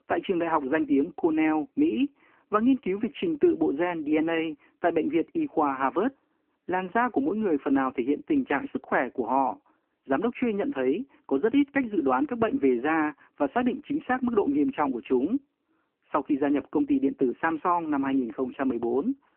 tại trường đại học danh tiếng Cornell, Mỹ, và nghiên cứu về trình tự bộ gen DNA tại Bệnh viện Y khoa Harvard. Làn da của mỗi người phần nào thể hiện tình trạng sức khỏe của họ. Giám đốc chuyên nhận thấy có rất ít cách dự đoán các bệnh về da và xác định chính xác mức độ nghiêm trọng của chúng. Sau khi gia nhập công ty điện tử Samsung năm 2014,